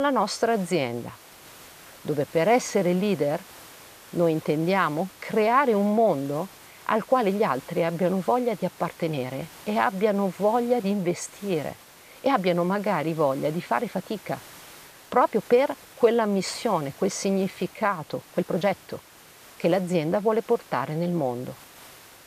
la nostra azienda. Dove per essere leader noi intendiamo creare un mondo al quale gli altri abbiano voglia di appartenere e abbiano voglia di investire e abbiano magari voglia di fare fatica, proprio per quella missione, quel significato, quel progetto che l'azienda vuole portare nel mondo.